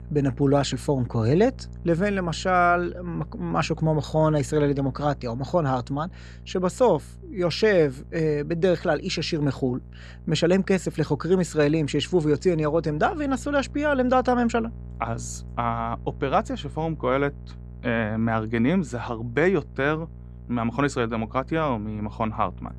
בין הפעולה של פורום קהלת לבין למשל משהו כמו מכון הישראלי לדמוקרטיה או מכון הרטמן שבסוף יושב בדרך כלל איש עשיר מחול משלם כסף לחוקרים ישראלים שישבו ויוציאו ניירות עמדה וינסו להשפיע על עמדת הממשלה. אז האופרציה שפורום קהלת מארגנים זה הרבה יותר מהמכון ישראלי לדמוקרטיה או ממכון הרטמן.